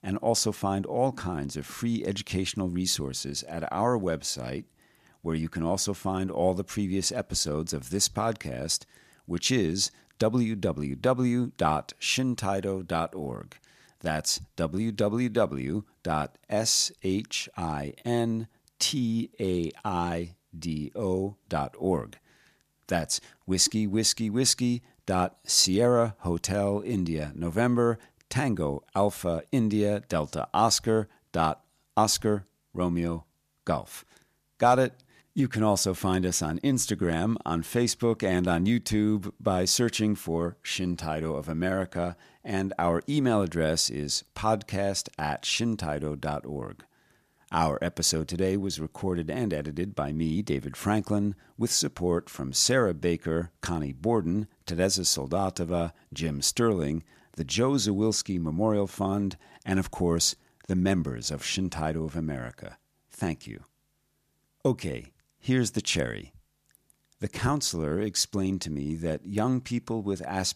And also find all kinds of free educational resources at our website, where you can also find all the previous episodes of this podcast, which is www.shintaido.org. That's www.shintaido.org. That's whiskey, whiskey, whiskey. Dot Hotel, India, November. Tango Alpha India Delta Oscar dot Oscar Romeo Golf, got it. You can also find us on Instagram, on Facebook, and on YouTube by searching for Shin of America. And our email address is podcast at dot Our episode today was recorded and edited by me, David Franklin, with support from Sarah Baker, Connie Borden, Tadeza Soldatova, Jim Sterling. The Joe Zawilski Memorial Fund, and of course, the members of Shintaido of America. Thank you. Okay, here's the cherry. The counselor explained to me that young people with